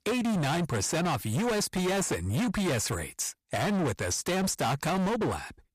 89% off USPS and UPS rates. And with the Stamps.com mobile app,